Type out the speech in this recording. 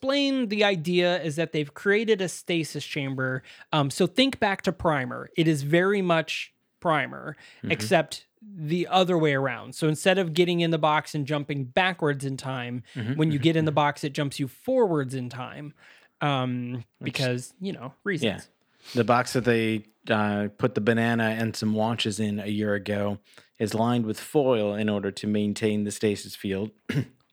the idea is that they've created a stasis chamber. Um so think back to Primer. It is very much Primer mm-hmm. except the other way around. So instead of getting in the box and jumping backwards in time, mm-hmm, when mm-hmm, you get mm-hmm. in the box it jumps you forwards in time um because, Which, you know, reasons. Yeah. The box that they uh, put the banana and some watches in a year ago is lined with foil in order to maintain the stasis field.